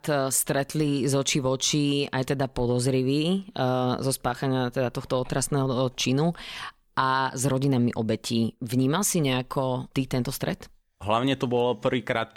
stretli z očí v oči aj teda podozriví zo spáchania teda tohto otrasného činu a s rodinami obetí. Vnímal si nejako tý tento stret? Hlavne to bolo prvýkrát,